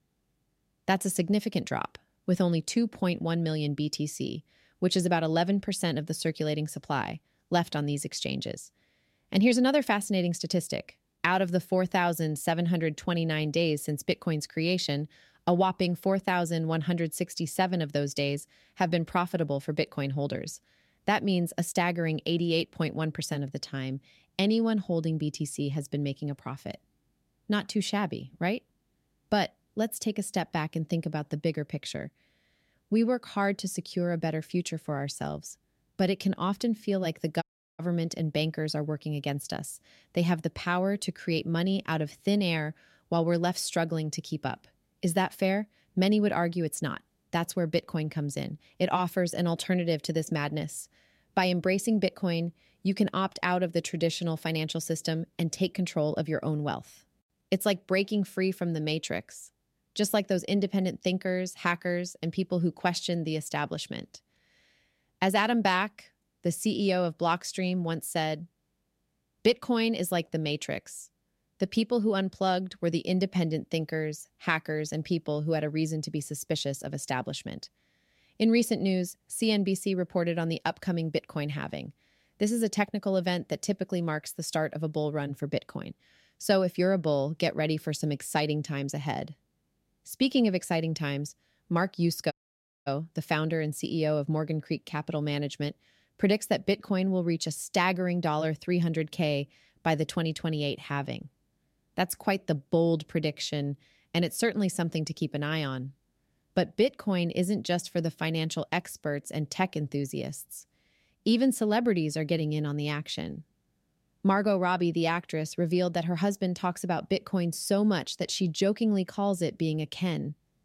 That's a significant drop, with only 2.1 million BTC, which is about 11% of the circulating supply, left on these exchanges. And here's another fascinating statistic out of the 4,729 days since Bitcoin's creation, a whopping 4,167 of those days have been profitable for Bitcoin holders. That means a staggering 88.1% of the time, anyone holding BTC has been making a profit. Not too shabby, right? But let's take a step back and think about the bigger picture. We work hard to secure a better future for ourselves, but it can often feel like the government and bankers are working against us. They have the power to create money out of thin air while we're left struggling to keep up. Is that fair? Many would argue it's not. That's where Bitcoin comes in. It offers an alternative to this madness. By embracing Bitcoin, you can opt out of the traditional financial system and take control of your own wealth. It's like breaking free from the Matrix, just like those independent thinkers, hackers, and people who question the establishment. As Adam Back, the CEO of Blockstream, once said Bitcoin is like the Matrix. The people who unplugged were the independent thinkers, hackers, and people who had a reason to be suspicious of establishment. In recent news, CNBC reported on the upcoming Bitcoin halving. This is a technical event that typically marks the start of a bull run for Bitcoin. So if you're a bull, get ready for some exciting times ahead. Speaking of exciting times, Mark Yusko, the founder and CEO of Morgan Creek Capital Management, predicts that Bitcoin will reach a staggering $300k by the 2028 halving. That's quite the bold prediction, and it's certainly something to keep an eye on. But Bitcoin isn't just for the financial experts and tech enthusiasts. Even celebrities are getting in on the action. Margot Robbie, the actress, revealed that her husband talks about Bitcoin so much that she jokingly calls it being a Ken.